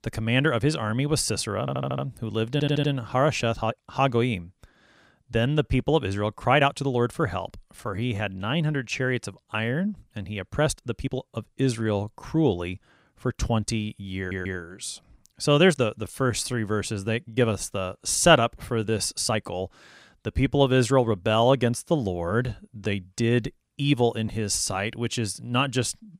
The commander of his army was Sisera, who lived in Harasheth Hagoim. Then the people of Israel cried out to the Lord for help, for he had nine hundred chariots of iron, and he oppressed the people of Israel cruelly for twenty years. So there's the, the first three verses that give us the setup for this cycle. The people of Israel rebel against the Lord, they did evil. Evil in his sight, which is not just